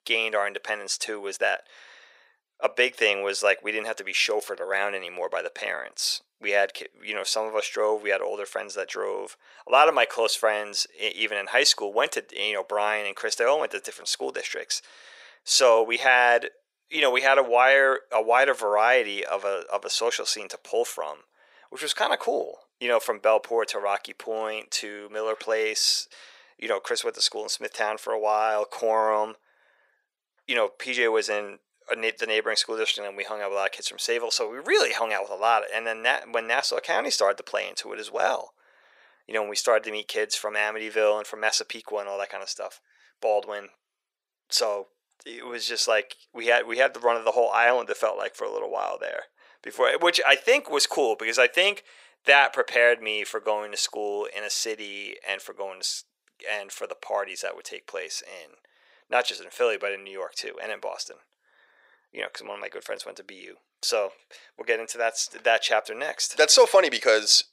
gained our independence too. Was that? A big thing was like we didn't have to be chauffeured around anymore by the parents. We had, you know, some of us drove. We had older friends that drove. A lot of my close friends, even in high school, went to, you know, Brian and Chris. They all went to different school districts, so we had, you know, we had a wire, a wider variety of a of a social scene to pull from, which was kind of cool. You know, from Belport to Rocky Point to Miller Place. You know, Chris went to school in Smithtown for a while. Quorum. You know, PJ was in. The neighboring school district, and we hung out with a lot of kids from Seville, so we really hung out with a lot. Of and then that when Nassau County started to play into it as well, you know, when we started to meet kids from Amityville and from Massapequa and all that kind of stuff, Baldwin. So it was just like we had we had the run of the whole island. It felt like for a little while there before, which I think was cool because I think that prepared me for going to school in a city and for going to, and for the parties that would take place in not just in Philly but in New York too and in Boston. You because know, one of my good friends went to BU, so we'll get into that, that chapter next. That's so funny because